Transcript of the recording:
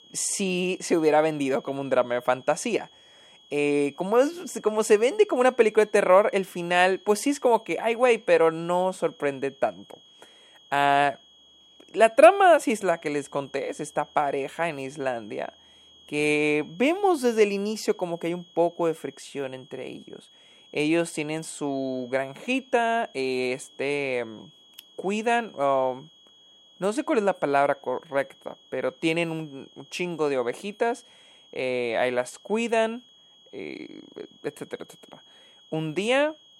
si se hubiera vendido como un drama de fantasía. Eh, como, es, como se vende como una película de terror, el final, pues sí es como que, ay güey, pero no sorprende tanto. Uh, la trama, si sí es la que les conté, es esta pareja en Islandia, que vemos desde el inicio como que hay un poco de fricción entre ellos. Ellos tienen su granjita, eh, este, eh, cuidan, oh, no sé cuál es la palabra correcta, pero tienen un, un chingo de ovejitas, eh, ahí las cuidan etcétera etcétera un día